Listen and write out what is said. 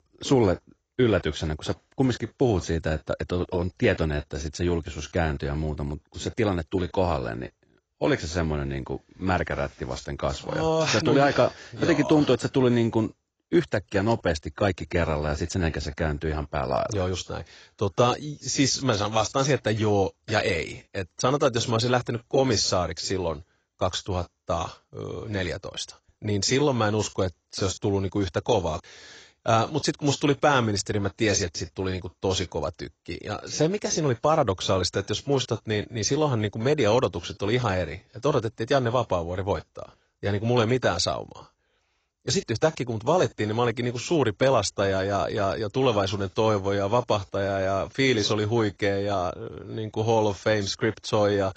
sulle... Yllätyksenä, kun sä kumminkin puhut siitä, että, että on tietoinen, että sitten se julkisuus kääntyy ja muuta, mutta kun se tilanne tuli kohdalle, niin oliko se semmoinen niinku märkärätti vasten kasvoja? Oh, se tuli noin, aika, joo. jotenkin tuntui, että se tuli niinku yhtäkkiä nopeasti kaikki kerralla ja sitten se kääntyi ihan päälaajalta. Joo, just näin. Tota, siis mä vastaan siihen, että joo ja ei. Et sanotaan, että jos mä olisin lähtenyt komissaariksi silloin 2014, niin silloin mä en usko, että se olisi tullut niinku yhtä kovaa. Mutta sitten kun musta tuli pääministeri, mä tiesin, että siitä tuli niinku tosi kova tykki. Ja se, mikä siinä oli paradoksaalista, että jos muistat, niin, niin silloinhan niinku media-odotukset oli ihan eri. Että odotettiin, että Janne Vapaavuori voittaa. Ja niinku mulla ei mitään saumaa. Ja sitten yhtäkkiä, kun mut valittiin, niin mä olinkin niinku suuri pelastaja ja, ja, ja tulevaisuuden toivo ja vapahtaja. Ja fiilis oli huikea ja niinku Hall of Fame script soi ja,